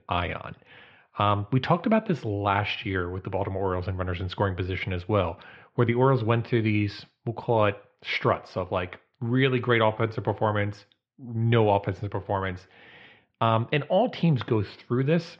eye on. Um, we talked about this last year with the Baltimore Orioles and runners in scoring position as well, where the Orioles went through these, we'll call it struts of like really great offensive performance no offensive performance um, and all teams go through this